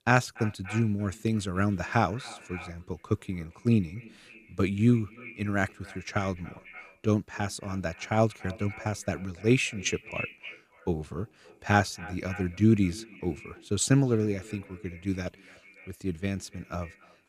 ask them to do more things around the house, for example, cooking and cleaning, but you interact with your child more. Don't pass on that child care. Don't pass that relationship part over. Pass the other duties over. So similarly, I think we're going to do that with the advancement of